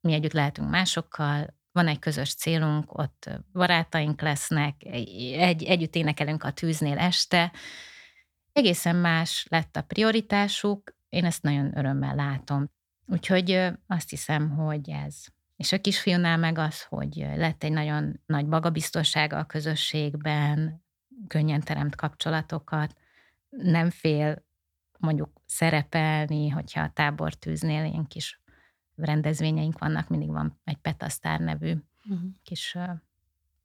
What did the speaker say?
mi együtt lehetünk másokkal. Van egy közös célunk, ott barátaink lesznek, egy együtt énekelünk a tűznél este. Egészen más lett a prioritásuk, én ezt nagyon örömmel látom. Úgyhogy azt hiszem, hogy ez És a kisfiúnál meg az, hogy lett egy nagyon nagy magabiztossága a közösségben, könnyen teremt kapcsolatokat, nem fél mondjuk szerepelni, hogyha a tábortűznél ilyen kis rendezvényeink vannak, mindig van egy petasztár nevű uh-huh. kis uh,